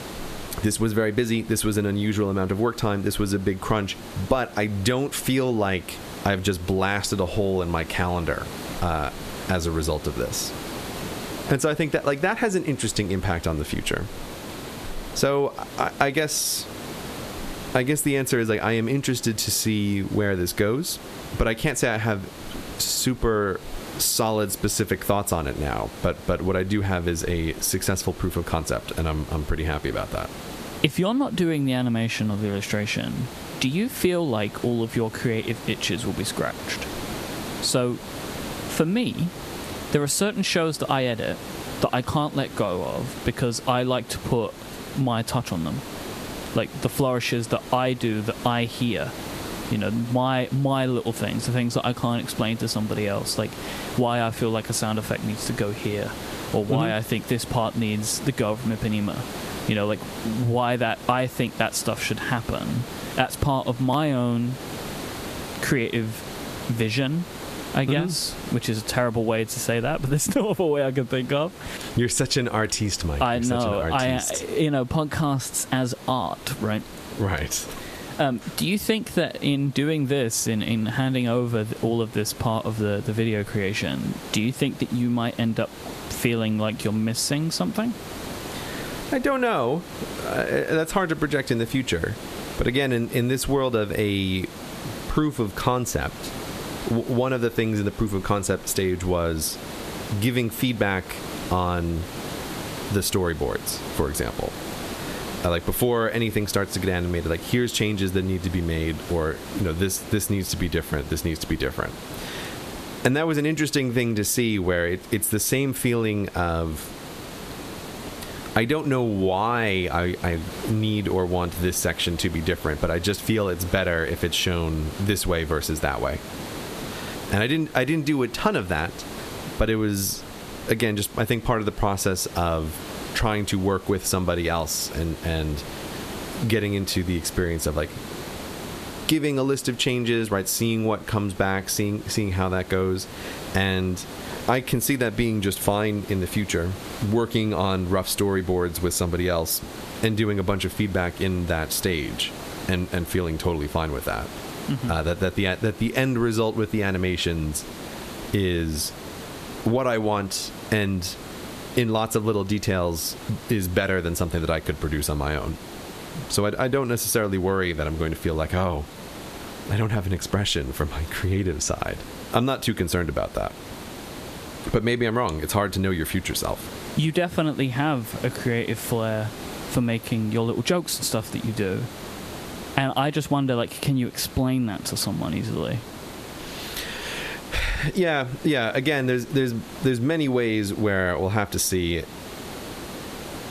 this was very busy. this was an unusual amount of work time. this was a big crunch, but I don't feel like I've just blasted a hole in my calendar uh, as a result of this. And so I think that like that has an interesting impact on the future. So I, I guess I guess the answer is like I am interested to see where this goes, but I can't say I have super solid specific thoughts on it now. But but what I do have is a successful proof of concept and I'm I'm pretty happy about that. If you're not doing the animation or the illustration, do you feel like all of your creative itches will be scratched? So for me, there are certain shows that I edit that I can't let go of because I like to put my touch on them. Like the flourishes that I do that I hear. You know, my my little things, the things that I can't explain to somebody else, like why I feel like a sound effect needs to go here, or why mm-hmm. I think this part needs the girl from Ipanema. You know, like why that I think that stuff should happen. That's part of my own creative vision i mm-hmm. guess which is a terrible way to say that but there's no other way i can think of you're such an artiste, mike i'm such an I, you know podcasts as art right right um, do you think that in doing this in in handing over the, all of this part of the the video creation do you think that you might end up feeling like you're missing something i don't know uh, that's hard to project in the future but again in in this world of a proof of concept one of the things in the proof of concept stage was giving feedback on the storyboards. For example, like before anything starts to get animated, like here's changes that need to be made, or you know this this needs to be different, this needs to be different. And that was an interesting thing to see, where it, it's the same feeling of I don't know why I, I need or want this section to be different, but I just feel it's better if it's shown this way versus that way. And I didn't I didn't do a ton of that, but it was again just I think part of the process of trying to work with somebody else and and getting into the experience of like giving a list of changes, right, seeing what comes back, seeing seeing how that goes. And I can see that being just fine in the future, working on rough storyboards with somebody else and doing a bunch of feedback in that stage and, and feeling totally fine with that. Uh, that that the that the end result with the animations is what I want, and in lots of little details is better than something that I could produce on my own. So I, I don't necessarily worry that I'm going to feel like oh, I don't have an expression for my creative side. I'm not too concerned about that. But maybe I'm wrong. It's hard to know your future self. You definitely have a creative flair for making your little jokes and stuff that you do. And I just wonder, like, can you explain that to someone easily? Yeah, yeah. Again, there's there's there's many ways where we'll have to see.